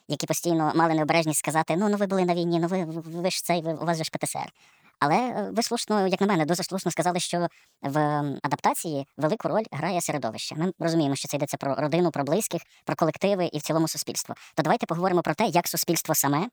які постійно мали необережність сказати: ну, ну ви були на війні, ну ви ви ж цей, ви у вас же ж ПТСР. Але ви слушно, як на мене, дуже слушно сказали, що. В адаптації велику роль грає середовище. Ми розуміємо, що це йдеться про родину, про близьких, про колективи і в цілому суспільство. То давайте поговоримо про те, як суспільство саме,